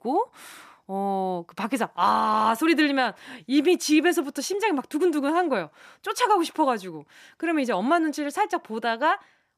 어, 그, 밖에서, 아, 소리 들리면, 이미 집에서부터 심장이 막 두근두근 한 거예요. 쫓아가고 싶어가지고. 그러면 이제 엄마 눈치를 살짝 보다가,